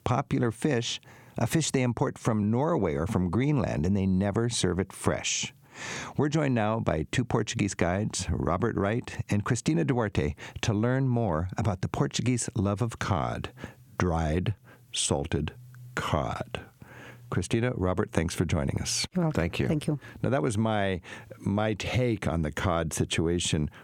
popular fish a fish they import from norway or from greenland and they never serve it fresh we're joined now by two portuguese guides robert wright and cristina duarte to learn more about the portuguese love of cod dried salted cod cristina robert thanks for joining us thank you thank you now that was my my take on the cod situation